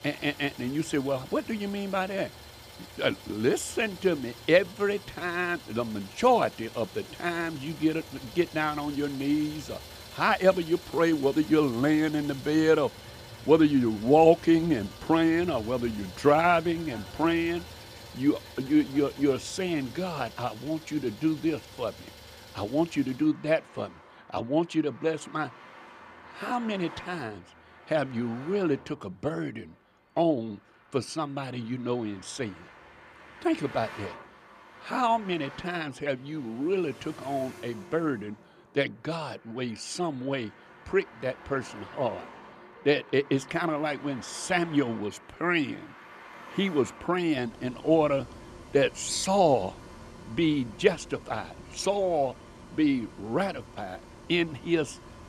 And, and, and you say, well, what do you mean by that? Listen to me every time, the majority of the times you get, get down on your knees or however you pray, whether you're laying in the bed or whether you're walking and praying or whether you're driving and praying, you you you're, you're saying, God, I want you to do this for me. I want you to do that for me. I want you to bless my how many times have you really took a burden on for somebody you know in sin? Think about that. How many times have you really took on a burden that God may some way prick that person's heart? that it's kind of like when Samuel was praying, he was praying in order that Saul... Be justified, Saul. Be ratified in his